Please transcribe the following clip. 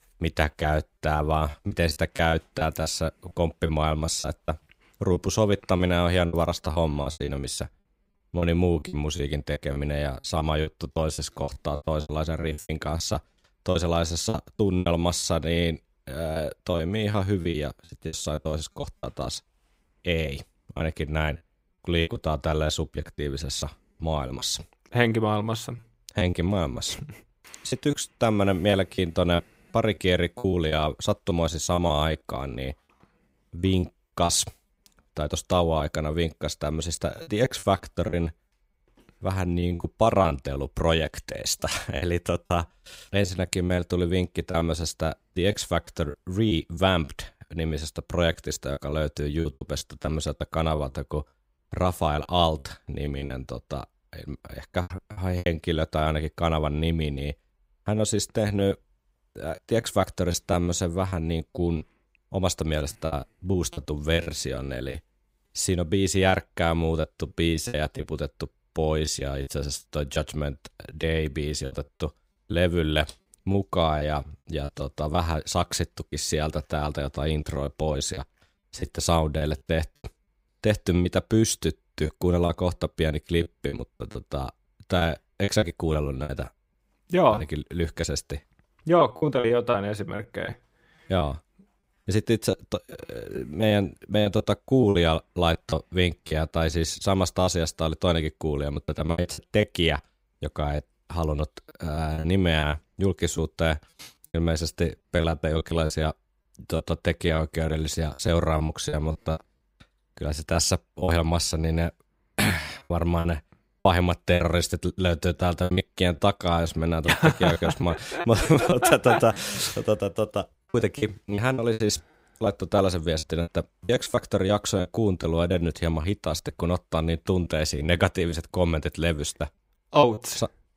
mitä käyttää, vaan miten sitä käyttää tässä komppimaailmassa, että rumpusovittaminen on varasta hommaa siinä, missä moni muukin musiikin tekeminen ja sama juttu toisessa kohtaa toisenlaisen riffin kanssa, toisenlaisessa tunnelmassa, niin toimii ihan hyvin ja sitten jossain toisessa kohtaa taas ei. Ainakin näin, kun liikutaan tällä subjektiivisessa maailmassa. Henkimaailmassa. Henkimaailmassa. Sitten yksi tämmöinen mielenkiintoinen parikin eri kuulijaa sattumoisin samaan aikaan, niin vinkkas, tai tuossa tauon aikana vinkkas tämmöisistä The X-Factorin vähän niin kuin paranteluprojekteista. Eli tota, ensinnäkin meillä tuli vinkki tämmöisestä The X Factor Revamped nimisestä projektista, joka löytyy YouTubesta tämmöiseltä kanavalta kuin Rafael Alt niminen tota, ehkä henkilö tai ainakin kanavan nimi. Niin hän on siis tehnyt The X Factorista tämmöisen vähän niin kuin omasta mielestään boostatun version, eli Siinä on biisi järkkää muutettu, biisejä tiputettu Pois ja itse asiassa toi Judgment Day otettu levylle mukaan ja, ja tota vähän saksittukin sieltä täältä jotain introi pois ja sitten soundeille tehty, tehty mitä pystytty. Kuunnellaan kohta pieni klippi, mutta tota, tää, eikö säkin kuunnellut näitä Joo. ainakin lyhkäisesti? Joo, kuuntelin jotain esimerkkejä. Joo. Ja sitten itse to, meidän, meidän tota, laitto vinkkiä, tai siis samasta asiasta oli toinenkin kuulija, mutta tämä itse tekijä, joka ei halunnut nimeää nimeää julkisuuteen, ilmeisesti pelätä jonkinlaisia tekijäoikeudellisia seuraamuksia, mutta kyllä se tässä ohjelmassa, niin ne, varmaan ne Pahimmat terroristit löytyy täältä mikkien takaa, jos mennään tuohon tekijäkysymykseen. Kuitenkin ja hän oli siis laittanut tällaisen viestin, että The X-Factor-jaksojen kuuntelu on edennyt hieman hitaasti, kun ottaa niin tunteisiin negatiiviset kommentit levystä. Out. Sa-